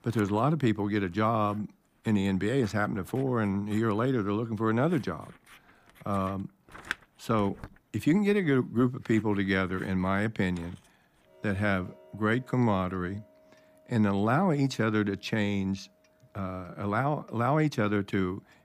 But there's a lot of people who get a job in the NBA, it's happened before, and a year later they're looking for another job. Um, so if you can get a good group of people together, in my opinion, that have great camaraderie and allow each other to change uh, allow allow each other to